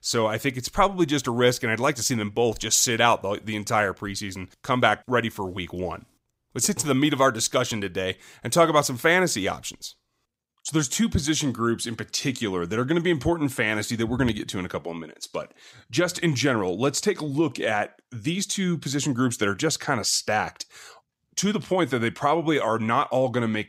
So I think it's probably just a risk, and I'd like to see them both just sit out the entire preseason, come back ready for week one. Let's hit to the meat of our discussion today and talk about some fantasy options. So there's two position groups in particular that are going to be important in fantasy that we're going to get to in a couple of minutes. But just in general, let's take a look at these two position groups that are just kind of stacked, to the point that they probably are not all going to